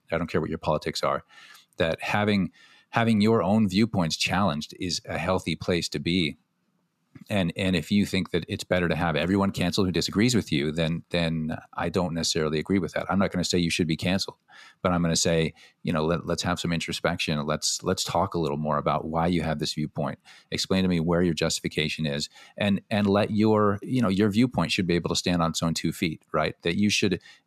I don't care what your politics are. That having having your own viewpoints challenged is a healthy place to be. And, and if you think that it's better to have everyone canceled who disagrees with you, then, then I don't necessarily agree with that. I'm not going to say you should be canceled, but I'm going to say, you know, let, let's have some introspection. Let's, let's talk a little more about why you have this viewpoint. Explain to me where your justification is and, and let your, you know, your viewpoint should be able to stand on its own two feet, right? That you should,